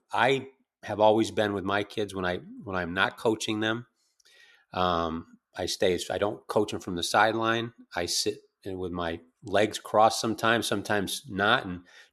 I have always been with my kids when i when i'm not coaching them um i stay i don't coach them from the sideline i sit with my legs crossed sometimes sometimes not and